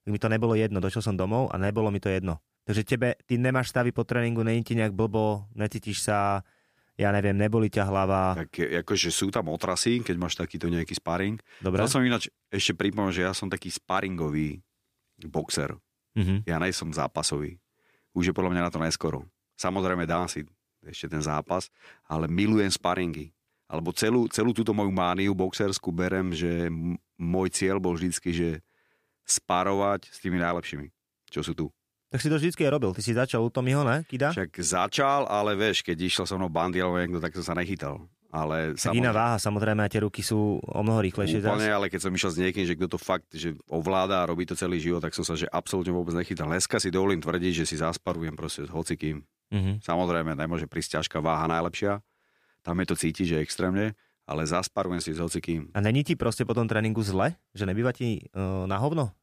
tak mi to nebolo jedno, došiel som domov a nebolo mi to jedno. Takže tebe, ty nemáš stavy po tréningu, není ti nejak blbo, necítiš sa, ja neviem, neboli ťa hlava. Tak akože sú tam otrasy, keď máš takýto nejaký sparing. Dobre. som ináč ešte pripomal, že ja som taký sparingový boxer. Ja mm-hmm. Ja nejsom zápasový. Už je podľa mňa na to neskoro. Samozrejme dám si ešte ten zápas, ale milujem sparingy alebo celú, túto moju mániu boxerskú berem, že môj cieľ bol vždycky, že sparovať s tými najlepšími, čo sú tu. Tak si to vždycky robil. Ty si začal u Tomiho, ne? Kida? začal, ale vieš, keď išiel so mnou bandy alebo niekto, tak som sa nechytal. Ale iná váha, samozrejme, a tie ruky sú o mnoho rýchlejšie. Úplne, ale keď som išiel s niekým, že kto to fakt že ovláda a robí to celý život, tak som sa že absolútne vôbec nechytal. Leska si dovolím tvrdiť, že si zasparujem proste s hocikým. Samozrejme, najmôže váha najlepšia tam je to cíti, že extrémne, ale zasparujem si s hocikým. A není ti proste po tom tréningu zle, že nebýva ti uh, na hovno,